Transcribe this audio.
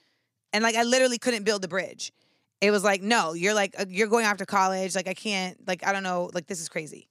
and like I literally couldn't build the bridge. It was like no, you're like you're going after college. Like I can't. Like I don't know. Like this is crazy,